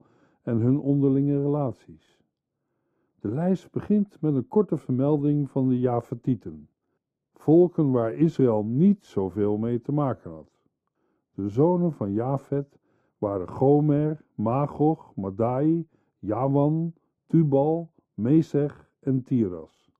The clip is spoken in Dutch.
en hun onderlinge relaties. De lijst begint met een korte vermelding van de Jafatieten, volken waar Israël niet zoveel mee te maken had. De zonen van Jafet waren Gomer, Magog, Madai, Jawan, Tubal, Mesech en Tiras.